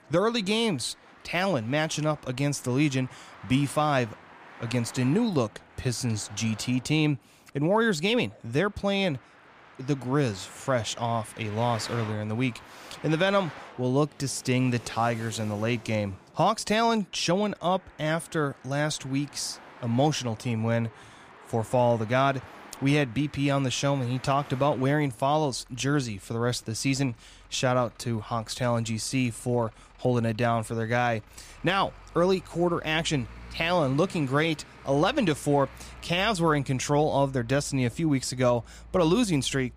The early games Talon matching up against the Legion, B5 against a new look, Pistons GT team. And Warriors Gaming, they're playing the grizz fresh off a loss earlier in the week and the venom will look to sting the tigers in the late game hawks talon showing up after last week's emotional team win for fall of the god we had bp on the showman he talked about wearing Follows jersey for the rest of the season shout out to hawks talon gc for holding it down for their guy now early quarter action Talon looking great, eleven to four. Cavs were in control of their destiny a few weeks ago, but a losing streak